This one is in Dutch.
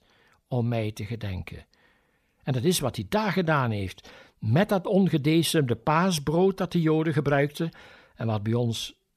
om mij te gedenken. En dat is wat hij daar gedaan heeft, met dat ongedeesde paasbrood dat de Joden gebruikten, en wat bij ons